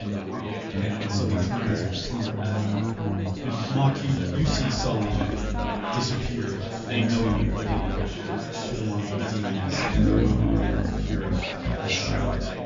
der Dschungel passt zu mir und drum Du hast ja keine Angst vor der Schlange oder was es noch?